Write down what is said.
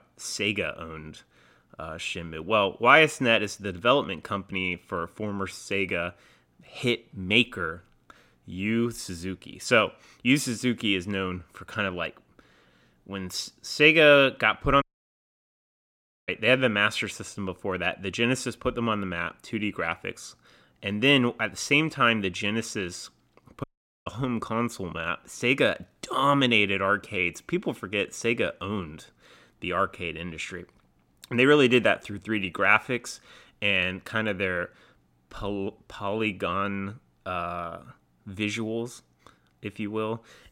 Sega owned uh, Shinbu. Well, YSNet is the development company for a former Sega hit maker, Yu Suzuki. So Yu Suzuki is known for kind of like when S- Sega got put on right? They had the Master System before that. The Genesis put them on the map, 2D graphics. And then at the same time, the Genesis put the home console map sega dominated arcades people forget sega owned the arcade industry and they really did that through 3d graphics and kind of their pol- polygon uh, visuals if you will